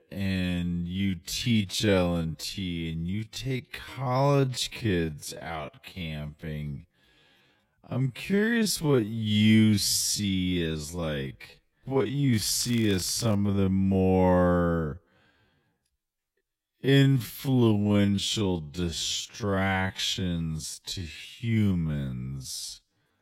and you teach L and T, and you take college kids out camping. I'm curious what you see as like what you see as some of the more influential distractions to humans,